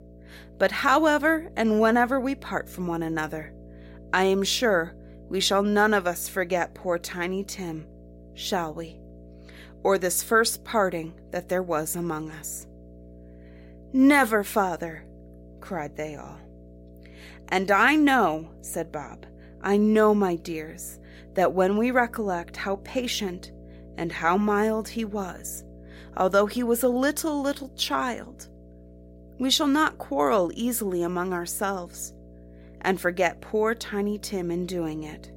But however and whenever we part from one another, I am sure we shall none of us forget poor Tiny Tim, shall we? or this first parting that there was among us never father cried they all and i know said bob i know my dears that when we recollect how patient and how mild he was although he was a little little child we shall not quarrel easily among ourselves and forget poor tiny tim in doing it